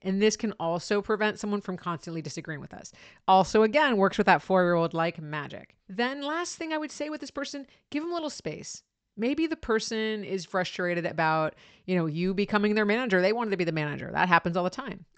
And this can also prevent someone from constantly disagreeing with us. Also, again, works with that four year old like magic. Then, last thing I would say with this person, give them a little space. Maybe the person is frustrated about, you know, you becoming their manager. They wanted to be the manager. That happens all the time.